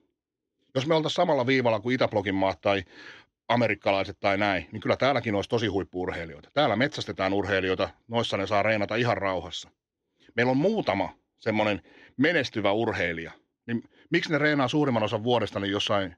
Jos me oltaisiin samalla viivalla kuin Itäblogin maat tai amerikkalaiset tai näin, niin kyllä täälläkin olisi tosi huippuurheilijoita. Täällä metsästetään urheilijoita, noissa ne saa reenata ihan rauhassa. Meillä on muutama semmoinen menestyvä urheilija. Niin miksi ne reenaa suurimman osan vuodesta niin jossain